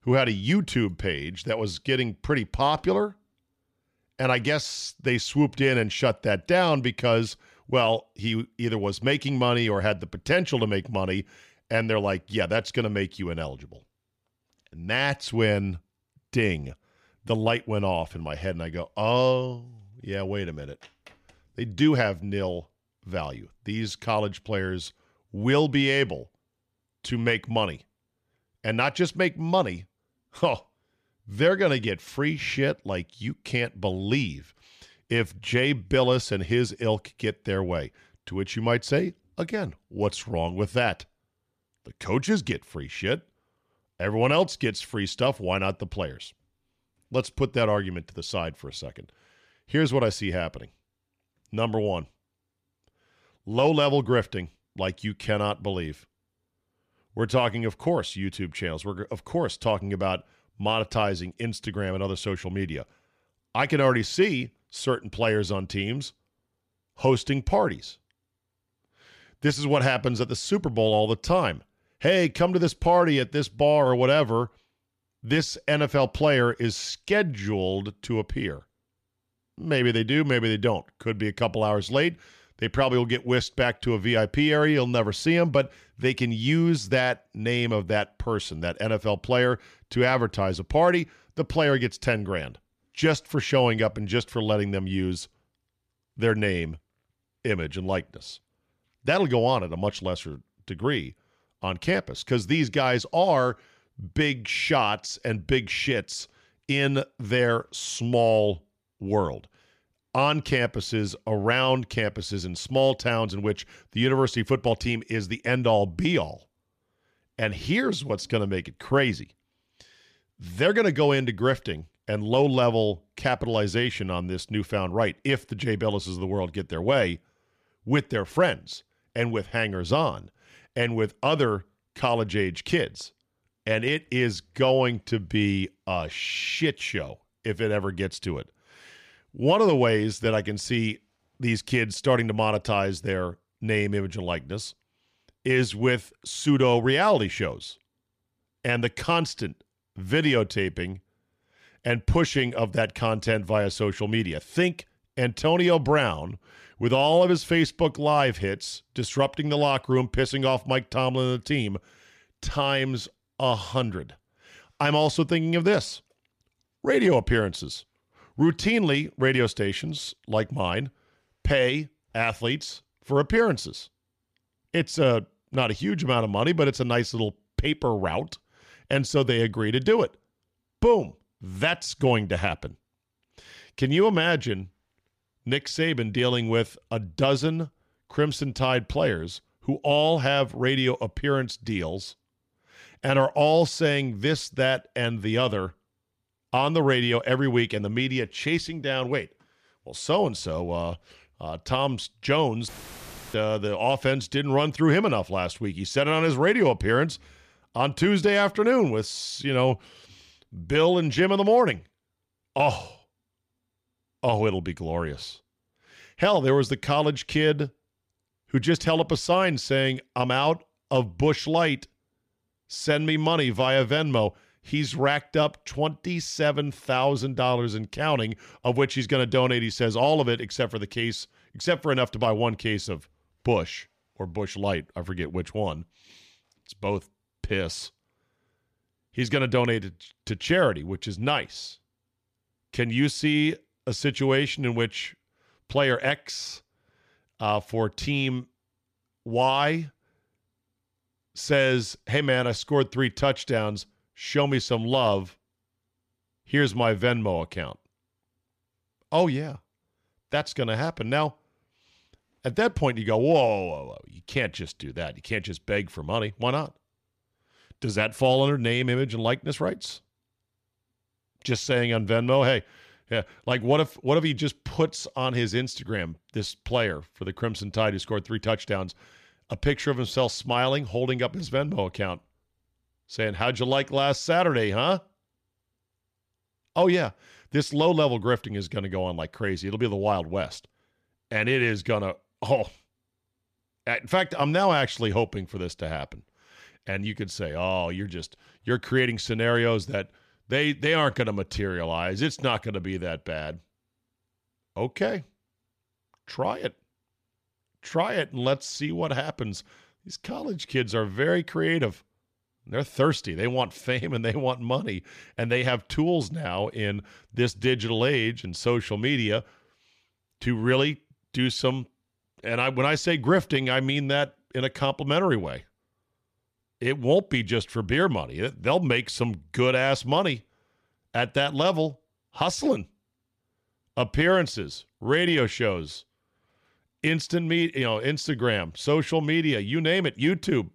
Who had a YouTube page that was getting pretty popular. And I guess they swooped in and shut that down because, well, he either was making money or had the potential to make money. And they're like, yeah, that's going to make you ineligible. And that's when, ding, the light went off in my head. And I go, oh, yeah, wait a minute. They do have nil value. These college players will be able to make money and not just make money. Oh, they're going to get free shit like you can't believe if Jay Billis and his ilk get their way, to which you might say, again, what's wrong with that? The coaches get free shit. Everyone else gets free stuff, why not the players? Let's put that argument to the side for a second. Here's what I see happening. Number 1. Low-level grifting like you cannot believe. We're talking of course YouTube channels. We're of course talking about monetizing Instagram and other social media. I can already see certain players on teams hosting parties. This is what happens at the Super Bowl all the time. Hey, come to this party at this bar or whatever. This NFL player is scheduled to appear. Maybe they do, maybe they don't. Could be a couple hours late. They probably will get whisked back to a VIP area. You'll never see them, but they can use that name of that person, that NFL player, to advertise a party. The player gets 10 grand just for showing up and just for letting them use their name, image, and likeness. That'll go on at a much lesser degree on campus because these guys are big shots and big shits in their small world on campuses, around campuses, in small towns in which the university football team is the end-all, be-all. And here's what's going to make it crazy. They're going to go into grifting and low-level capitalization on this newfound right, if the Jay Billis' of the world get their way, with their friends and with hangers-on and with other college-age kids. And it is going to be a shit show if it ever gets to it one of the ways that i can see these kids starting to monetize their name image and likeness is with pseudo reality shows and the constant videotaping and pushing of that content via social media think antonio brown with all of his facebook live hits disrupting the locker room pissing off mike tomlin and the team times a hundred i'm also thinking of this radio appearances Routinely, radio stations like mine pay athletes for appearances. It's a not a huge amount of money, but it's a nice little paper route. And so they agree to do it. Boom. That's going to happen. Can you imagine Nick Saban dealing with a dozen crimson tide players who all have radio appearance deals and are all saying this, that, and the other. On the radio every week, and the media chasing down. Wait, well, so and so, Tom Jones uh, the offense didn't run through him enough last week. He said it on his radio appearance on Tuesday afternoon with, you know, Bill and Jim in the morning. Oh, oh, it'll be glorious. Hell, there was the college kid who just held up a sign saying, I'm out of Bush Light. Send me money via Venmo he's racked up $27000 in counting of which he's going to donate he says all of it except for the case except for enough to buy one case of bush or bush light i forget which one it's both piss he's going to donate it to charity which is nice can you see a situation in which player x uh, for team y says hey man i scored three touchdowns show me some love here's my venmo account oh yeah that's gonna happen now at that point you go whoa whoa whoa you can't just do that you can't just beg for money why not does that fall under name image and likeness rights just saying on venmo hey yeah like what if what if he just puts on his instagram this player for the crimson tide who scored three touchdowns a picture of himself smiling holding up his venmo account saying how'd you like last saturday huh oh yeah this low-level grifting is going to go on like crazy it'll be the wild west and it is going to oh in fact i'm now actually hoping for this to happen and you could say oh you're just you're creating scenarios that they they aren't going to materialize it's not going to be that bad okay try it try it and let's see what happens these college kids are very creative they're thirsty. They want fame and they want money. And they have tools now in this digital age and social media to really do some. And I, when I say grifting, I mean that in a complimentary way. It won't be just for beer money. They'll make some good ass money at that level, hustling. Appearances, radio shows, instant media, you know, Instagram, social media, you name it,